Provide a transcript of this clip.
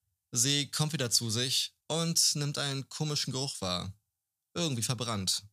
Sie kommt wieder zu sich und nimmt einen komischen Geruch wahr. Irgendwie verbrannt.